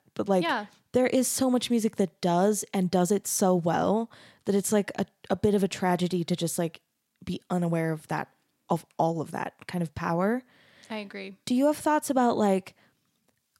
but like yeah. there is so much music that does and does it so well that it's like a a bit of a tragedy to just like be unaware of that of all of that kind of power. I agree. Do you have thoughts about like